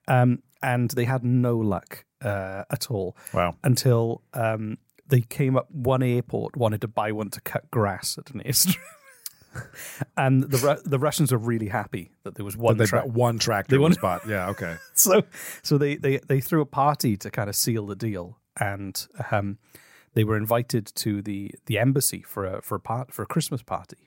Um, and they had no luck uh, at all. Wow! Until um, they came up, one airport wanted to buy one to cut grass at an airstrip. and the Ru- the Russians are really happy that there was one track in spot yeah okay so so they, they, they threw a party to kind of seal the deal and um, they were invited to the the embassy for a for a part, for a Christmas party